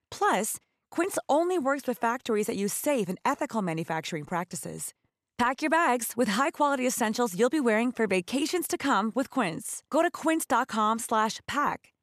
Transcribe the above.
Plus, Quince only works with factories that use safe and ethical manufacturing practices. Pack your bags with high-quality essentials you'll be wearing for vacations to come with Quince. Go to quince.com/pack